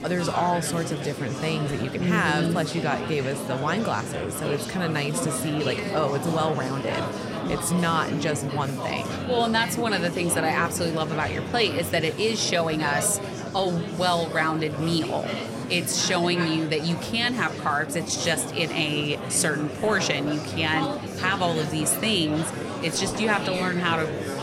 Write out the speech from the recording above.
there's all sorts of different things that you can have. Mm-hmm. Plus, you got gave us the wine glasses. So it's kind of nice to see, like, oh, it's well rounded. Mm-hmm. It's not just one thing. Well, and that's one of the things that I absolutely love about your plate is that it is showing us a well rounded meal. It's showing you that you can have carbs. It's just in a certain portion. You can have all of these things. It's just you have to learn how to.